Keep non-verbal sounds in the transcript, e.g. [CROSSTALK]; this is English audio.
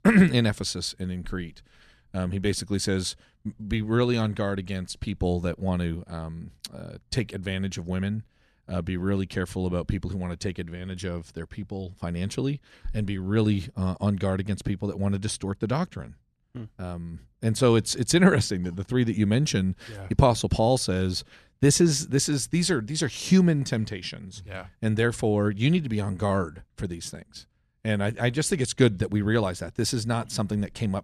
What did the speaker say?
[CLEARS THROAT] in Ephesus and in Crete. Um, he basically says, Be really on guard against people that want to um, uh, take advantage of women. Uh, be really careful about people who want to take advantage of their people financially. And be really uh, on guard against people that want to distort the doctrine. Hmm. Um, and so it's, it's interesting that the three that you mentioned, yeah. the Apostle Paul says, this is, this is, these are these are human temptations yeah. and therefore you need to be on guard for these things. And I, I just think it's good that we realize that. This is not something that came up